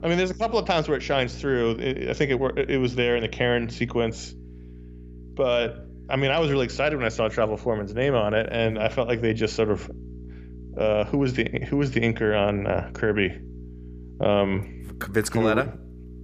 I mean, there's a couple of times where it shines through. It, I think it were, it was there in the Karen sequence. But I mean, I was really excited when I saw Travel Foreman's name on it, and I felt like they just sort of uh, who was the who was the inker on uh, Kirby? Um, Vince who, Coletta?